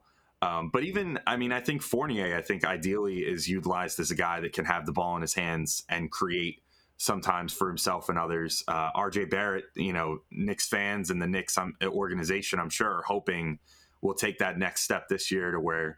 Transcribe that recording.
but even, I mean, I think Fournier, I think ideally is utilized as a guy that can have the ball in his hands and create sometimes for himself and others. Uh, RJ Barrett, you know, Knicks fans and the Knicks organization, I'm sure, are hoping will take that next step this year to where,